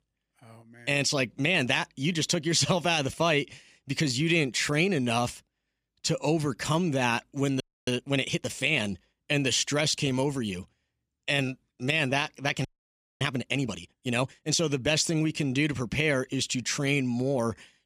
oh, man. and it's like man that you just took yourself out of the fight because you didn't train enough to overcome that when the when it hit the fan and the stress came over you and man that that can happen to anybody you know and so the best thing we can do to prepare is to train more